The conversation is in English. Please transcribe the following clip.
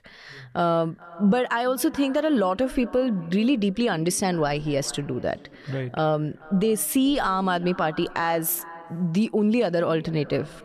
Uh, but I also think that a lot of people really deeply understand why he has to do that. Right. Um, they see our Madmi Party as. The only other alternative